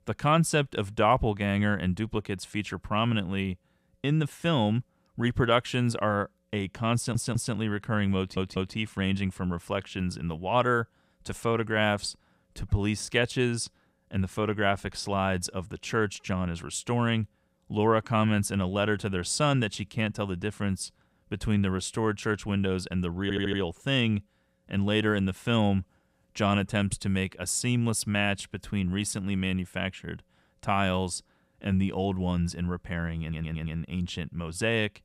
The concept of doppelganger and duplicates feature prominently. In the film, reproductions are a constantly recurring motif ranging from reflections in the water to photographs to police sketches and the photographic slides of the church John is restoring. Laura comments in a letter to their son that she can't tell the difference between the restored church windows and the real thing. And later in the film, John attempts to make a seamless match between recently manufactured tiles and the old ones in repairing an ancient mosaic